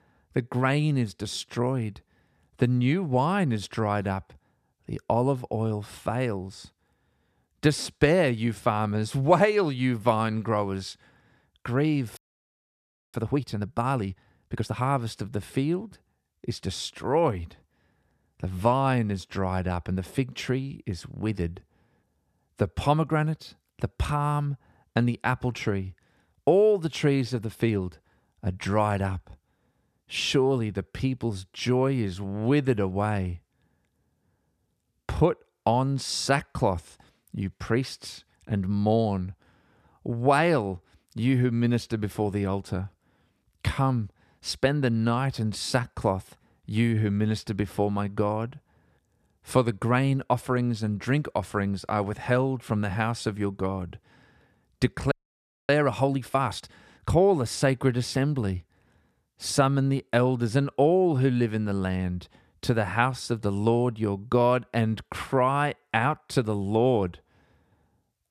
the grain is destroyed. The new wine is dried up, the olive oil fails. Despair, you farmers, wail, you vine growers. Grieve for the wheat and the barley, because the harvest of the field is destroyed. The vine is dried up, and the fig tree is withered. The pomegranate, the palm, and the apple tree, all the trees of the field are dried up. Surely the people's joy is withered away. Put on sackcloth, you priests, and mourn. Wail, you who minister before the altar. Come, spend the night in sackcloth, you who minister before my God. For the grain offerings and drink offerings are withheld from the house of your God. Declare a holy fast. Call a sacred assembly. Summon the elders and all who live in the land to the house of the Lord your God and cry out to the Lord.